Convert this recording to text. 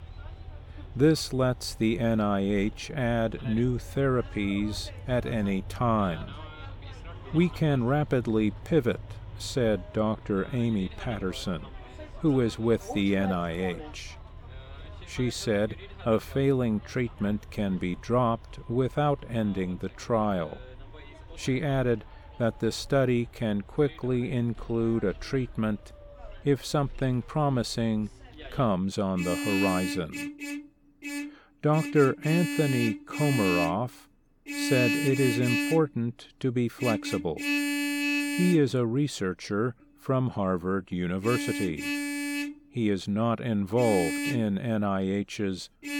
This lets the NIH add new therapies at any time. We can rapidly pivot, said Dr. Amy Patterson, who is with the NIH. She said a failing treatment can be dropped without ending the trial. She added that the study can quickly include a treatment if something promising comes on the horizon. Dr. Anthony Komaroff Said it is important to be flexible. He is a researcher from Harvard University. He is not involved in NIH's